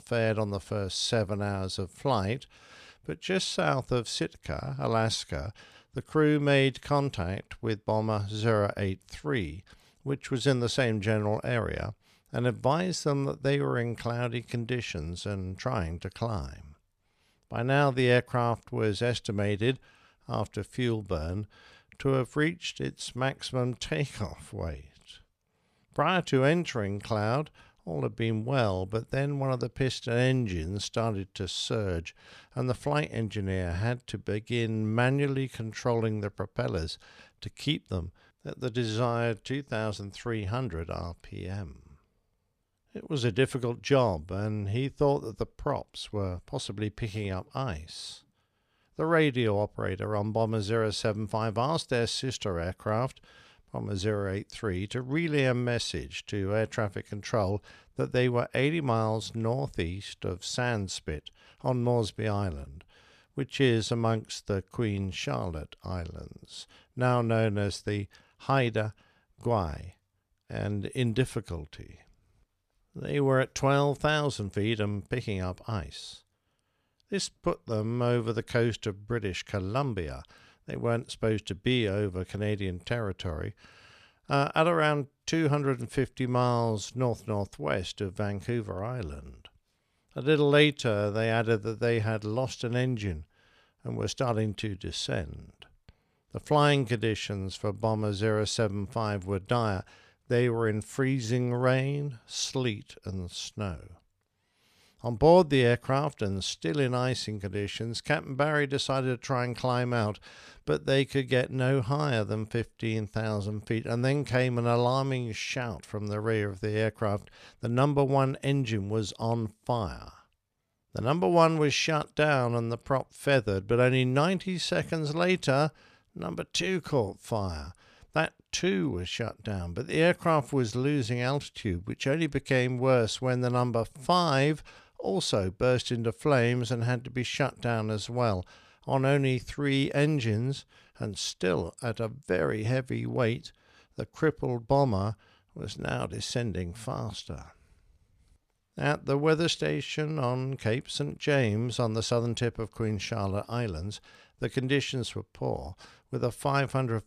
fared on the first seven hours of flight, but just south of Sitka, Alaska, the crew made contact with bomber 083, which was in the same general area, and advised them that they were in cloudy conditions and trying to climb. By now, the aircraft was estimated, after fuel burn, to have reached its maximum takeoff weight. Prior to entering cloud. All had been well, but then one of the piston engines started to surge, and the flight engineer had to begin manually controlling the propellers to keep them at the desired 2,300 rpm. It was a difficult job, and he thought that the props were possibly picking up ice. The radio operator on bomber 075 asked their sister aircraft. 083 to relay a message to air traffic control that they were 80 miles northeast of Sandspit on Moresby Island, which is amongst the Queen Charlotte Islands, now known as the Haida Gwaii, and in difficulty. They were at 12,000 feet and picking up ice. This put them over the coast of British Columbia. They weren't supposed to be over Canadian territory, uh, at around 250 miles north-northwest of Vancouver Island. A little later, they added that they had lost an engine and were starting to descend. The flying conditions for Bomber 075 were dire. They were in freezing rain, sleet, and snow. On board the aircraft and still in icing conditions, Captain Barry decided to try and climb out, but they could get no higher than 15,000 feet. And then came an alarming shout from the rear of the aircraft. The number one engine was on fire. The number one was shut down and the prop feathered, but only 90 seconds later, number two caught fire. That too was shut down, but the aircraft was losing altitude, which only became worse when the number five. Also burst into flames and had to be shut down as well. On only three engines and still at a very heavy weight, the crippled bomber was now descending faster. At the weather station on Cape St. James, on the southern tip of Queen Charlotte Islands, the conditions were poor, with a 500